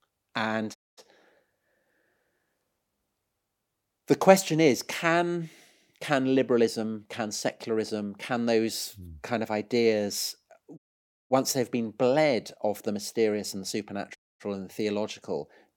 and the question is, can, can liberalism, can secularism, can those kind of ideas, once they've been bled of the mysterious and the supernatural and the theological,